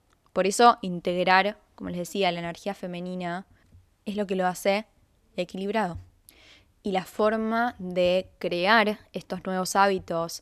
Por eso integrar, como les decía, la energía femenina es lo que lo hace equilibrado. Y la forma de crear estos nuevos hábitos